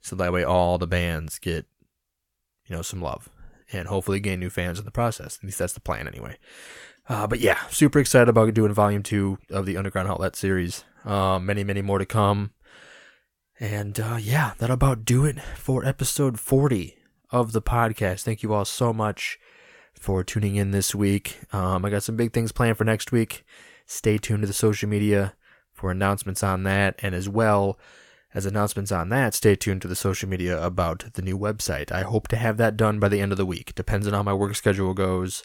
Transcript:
so that way all the bands get you know some love and hopefully gain new fans in the process. At least that's the plan, anyway. Uh, but yeah, super excited about doing volume two of the Underground Outlet series. Uh, many, many more to come, and uh, yeah, that about do it for episode forty. Of the podcast. Thank you all so much for tuning in this week. Um, I got some big things planned for next week. Stay tuned to the social media for announcements on that. And as well as announcements on that, stay tuned to the social media about the new website. I hope to have that done by the end of the week. Depends on how my work schedule goes